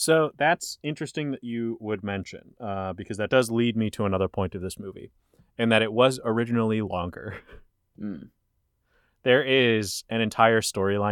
So that's interesting that you would mention, uh, because that does lead me to another point of this movie, and that it was originally longer. Mm. There is an entire